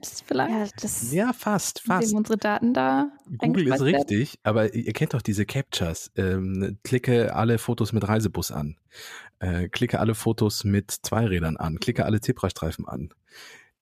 vielleicht. Ja, das ja fast, fast. Unsere Daten da. Google Englisch ist richtig, aber ihr kennt doch diese Captures. Ähm, klicke alle Fotos mit Reisebus an, äh, klicke alle Fotos mit Zweirädern an, klicke alle Zebrastreifen an.